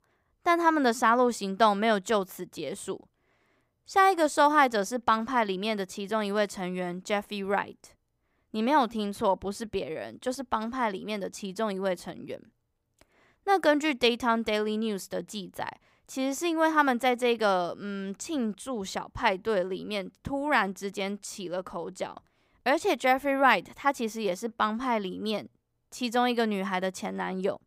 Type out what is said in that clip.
。但他们的杀戮行动没有就此结束，下一个受害者是帮派里面的其中一位成员 Jeffrey Wright。你没有听错，不是别人，就是帮派里面的其中一位成员。那根据 Dayton Daily News 的记载，其实是因为他们在这个嗯庆祝小派对里面突然之间起了口角。而且 Jeffrey Wright 他其实也是帮派里面其中一个女孩的前男友